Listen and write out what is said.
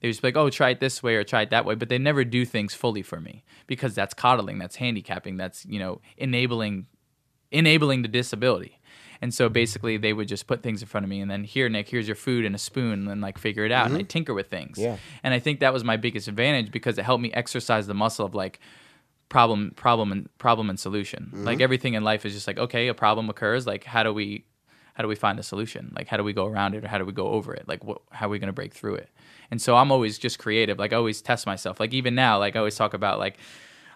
would just be like oh try it this way or try it that way, but they never do things fully for me because that's coddling, that's handicapping, that's you know enabling, enabling the disability. And so basically, they would just put things in front of me, and then here Nick, here's your food and a spoon, and then like figure it out mm-hmm. and I tinker with things. Yeah. And I think that was my biggest advantage because it helped me exercise the muscle of like problem, problem, and problem and solution. Mm-hmm. Like everything in life is just like okay, a problem occurs. Like how do we, how do we find a solution? Like how do we go around it or how do we go over it? Like what, how are we going to break through it? And so I'm always just creative. Like I always test myself. Like even now, like I always talk about like